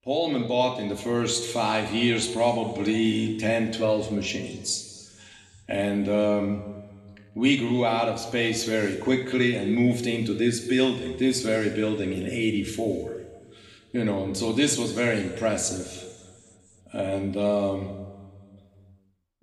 Pullman bought in the first five years probably 10, 12 machines. And, um, we grew out of space very quickly and moved into this building this very building in 84 you know and so this was very impressive and um